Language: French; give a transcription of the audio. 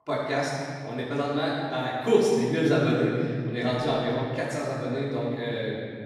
Podcast. On est présentement dans la course des 1000 abonnés. On est rendu à environ 400 abonnés. Donc, euh,